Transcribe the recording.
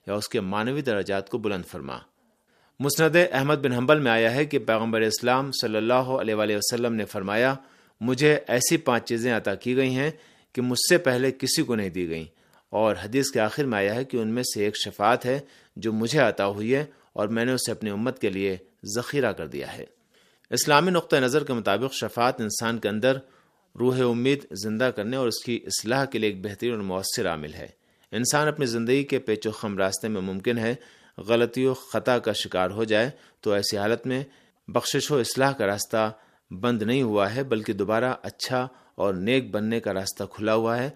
یا اس کے معنوی درجات کو بلند فرما مسند احمد بن حنبل میں آیا ہے کہ پیغمبر اسلام صلی اللہ علیہ وآلہ وسلم نے فرمایا مجھے ایسی پانچ چیزیں عطا کی گئی ہیں کہ مجھ سے پہلے کسی کو نہیں دی گئیں اور حدیث کے آخر میں آیا ہے کہ ان میں سے ایک شفاعت ہے جو مجھے عطا ہوئی ہے اور میں نے اسے اپنی امت کے لیے ذخیرہ کر دیا ہے اسلامی نقطہ نظر کے مطابق شفاعت انسان کے اندر روح امید زندہ کرنے اور اس کی اصلاح کے لیے ایک بہترین اور مؤثر عامل ہے انسان اپنی زندگی کے پیچ و خم راستے میں ممکن ہے غلطی و خطا کا شکار ہو جائے تو ایسی حالت میں بخشش و اصلاح کا راستہ بند نہیں ہوا ہے بلکہ دوبارہ اچھا اور نیک بننے کا راستہ کھلا ہوا ہے